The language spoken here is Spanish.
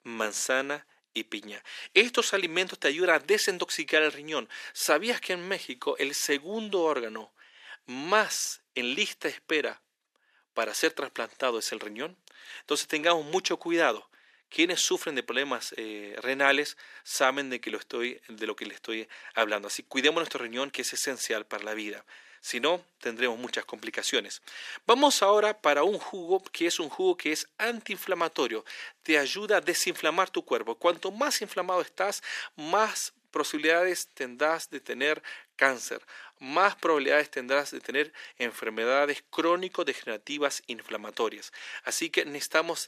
manzana y piña. Estos alimentos te ayudan a desintoxicar el riñón. ¿Sabías que en México el segundo órgano más en lista de espera para ser trasplantado es el riñón. Entonces tengamos mucho cuidado. Quienes sufren de problemas eh, renales saben de, que lo estoy, de lo que les estoy hablando. Así cuidemos nuestro riñón que es esencial para la vida. Si no, tendremos muchas complicaciones. Vamos ahora para un jugo que es un jugo que es antiinflamatorio. Te ayuda a desinflamar tu cuerpo. Cuanto más inflamado estás, más posibilidades tendrás de tener cáncer. Más probabilidades tendrás de tener enfermedades crónico-degenerativas inflamatorias. Así que necesitamos